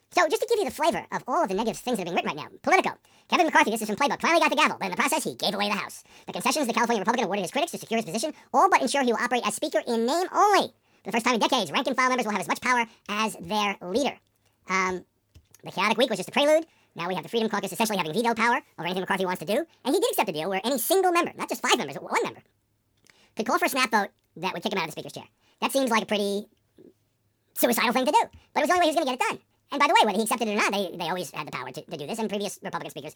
so just to give you the flavor of all of the negative things that are being written right now politico Kevin McCarthy, this is from Playbook, finally got the gavel, but in the process, he gave away the House. The concessions the California Republican awarded his critics to secure his position all but ensure he will operate as Speaker in name only. For the first time in decades, rank and file members will have as much power as their leader. Um, the chaotic week was just a prelude. Now we have the Freedom Caucus essentially having veto power over anything McCarthy wants to do. And he did accept a deal where any single member, not just five members, but one member, could call for a snap vote that would kick him out of the speaker's chair. That seems like a pretty suicidal thing to do. But it was the only way he was going to get it done. And by the way, whether he accepted it or not, they, they always had the power to, to do this. And previous Republican speakers